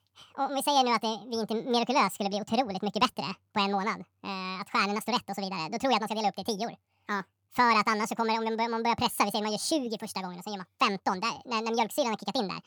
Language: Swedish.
om vi säger nu att det, vi inte mirakulöst skulle bli otroligt mycket bättre på en månad, eh, att stjärnorna står rätt och så vidare, då tror jag att man ska dela upp det i tior. Ja. För att annars så kommer, om man börjar pressa, vi säger att man gör 20 första gången och sen gör man 15, där, när, när mjölksyran har kickat in där,